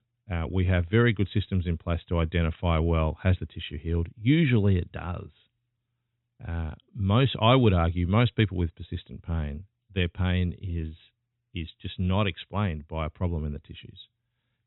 uh, we have very good systems in place to identify. Well, has the tissue healed? Usually, it does. Uh, most, I would argue, most people with persistent pain, their pain is is just not explained by a problem in the tissues.